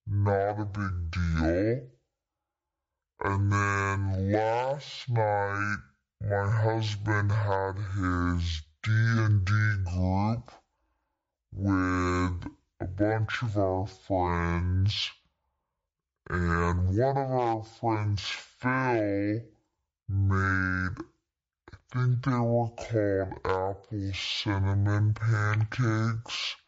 not a big deal and then last night my husband had his d&d group with a bunch of our friends and one of our friends, Phil, made, I think they were called apple cinnamon pancakes.